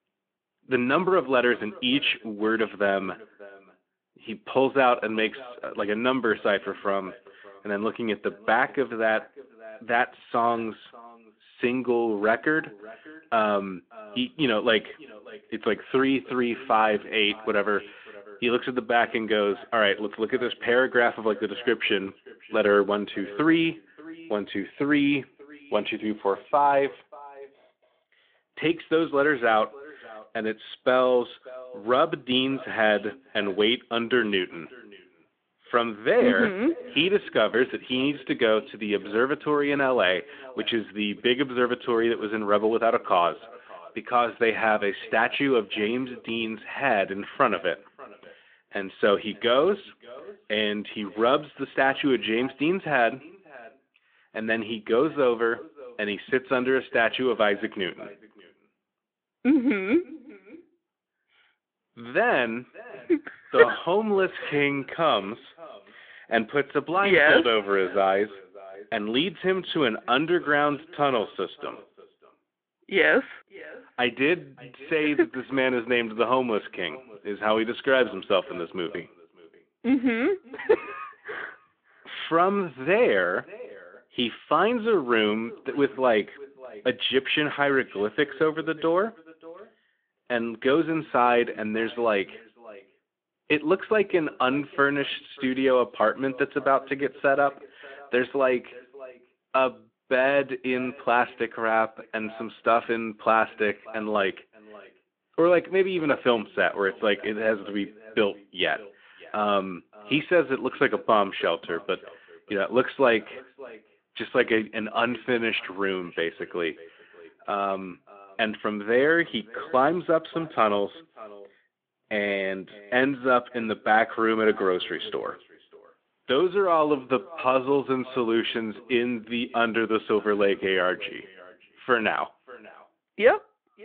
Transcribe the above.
the number of letters in each word of them, he pulls out and makes uh, like a number cipher from. And then looking at the back of that, that song's single record, um, he, you know, like it's like three, three, five, eight, whatever. He looks at the back and goes, All right, let's look at this paragraph of like the description. Letter one, two, three, one, two, three, one, two, three, four, five. Takes those letters out and it spells rub Dean's head and wait under Newton. From there, mm-hmm. he discovers that he needs to go to the observatory in LA, which is the big observatory that was in rebel without a cause because they have a statue of James Dean's head in front of it. And so he goes and he rubs the statue of James Dean's head. And then he goes over and he sits under a statue of Isaac Newton. Mhm. Then the homeless king comes and puts a blindfold yes. over his eyes and leads him to an underground tunnel system. Yes. I did say that this man is named the homeless king. Is how he describes himself in this movie. Mhm. From there he finds a room with like Egyptian hieroglyphics over the door and goes inside and there's like it looks like an unfurnished studio apartment that's about to get set up there's like a bed in plastic wrap and some stuff in plastic and like or like maybe even a film set where it's like it has to be built yet um he says it looks like a bomb shelter but you know it looks like just like a an unfinished room basically um and from there he climbs up some tunnels and ends up in the back room at a grocery store those are all of the puzzles and solutions in the under the silver lake arg for now yep